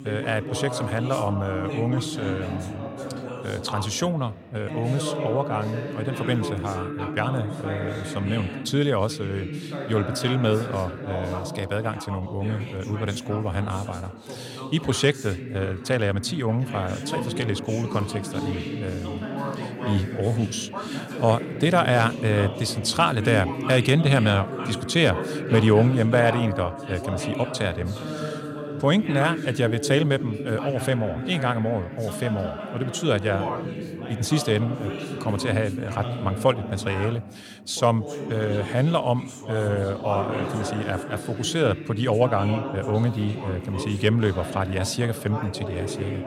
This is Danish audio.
er et projekt, som handler om øh, unges øh, transitioner, øh, unges overgange, og i den forbindelse har øh, Bjarne, øh, som nævnt tidligere også, øh, hjulpet til med at øh, skabe adgang til nogle unge øh, ude på den skole, hvor han arbejder. I projektet øh, taler jeg med 10 unge fra tre forskellige skolekontekster i, øh, i Aarhus, og det, der er øh, det centrale der, er igen det her med at diskutere med de unge, Jamen, hvad er det egentlig, der øh, kan man sige optager dem. Pointen er, at jeg vil tale med dem over fem år. En gang om året over fem år. Og det betyder, at jeg i den sidste ende kommer til at have et ret mangfoldigt materiale, som handler om og kan man sige, er fokuseret på de overgange, unge de, kan man sige, gennemløber fra de er cirka 15 til de er cirka